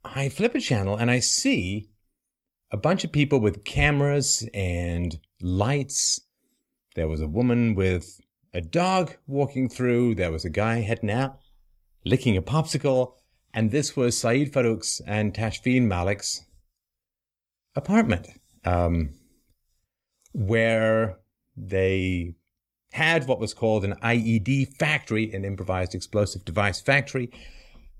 I flip a channel and I see a bunch of people with cameras and lights, there was a woman with a dog walking through, there was a guy heading out licking a popsicle, and this was saeed farouk's and tashfin malik's apartment, um, where they had what was called an ied factory, an improvised explosive device factory,